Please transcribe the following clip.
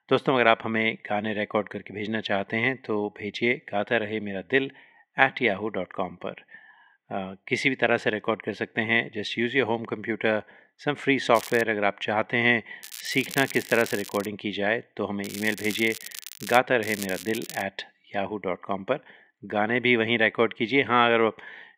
दोस्तों अगर आप हमें गाने रिकॉर्ड करके भेजना चाहते हैं तो भेजिए गाता रहे मेरा दिल ऐट याहू डॉट कॉम पर uh, किसी भी तरह से रिकॉर्ड कर सकते हैं just use your home computer some free software अगर आप चाहते हैं सीखना किस तरह से रिकॉर्डिंग की जाए तो हमें ई भेजिए गाता रहे मेरा दिल ऐट याहू डॉट कॉम पर गाने भी वहीं रिकॉर्ड कीजिए हाँ अगर